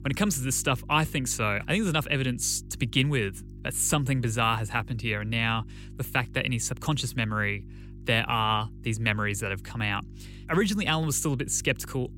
when it comes to this stuff i think so i think there's enough evidence to begin with that something bizarre has happened here and now the fact that any subconscious memory there are these memories that have come out originally alan was still a bit skeptical